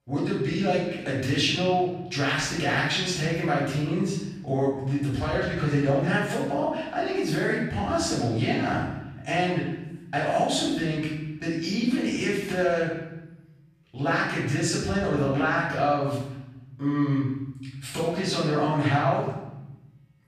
Would there be like additional drastic actions taken by teens or the players because they don't have football? I think it's very possible, yeah. And I also think that even if the lack of discipline or the lack of um, focus on their own health